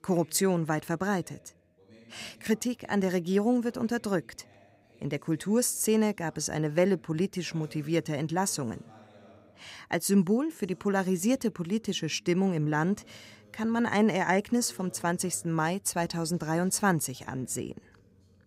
Korruption weit verbreitet. Kritik an der Regierung wird unterdrückt. In der Kulturszene gab es eine Welle politisch motivierter Entlassungen. Als Symbol für die polarisierte politische Stimmung im Land kann man ein Ereignis vom 20. Mai 2023 ansehen.